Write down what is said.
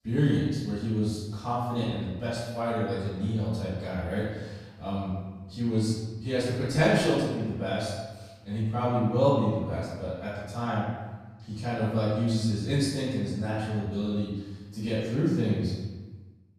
where he was confident and the best fighter, like a Neo type guy, right? Um, he was he has the potential to be the best, and he probably will be the best, but at the time he kind of like uses his instinct and his natural ability to get through things.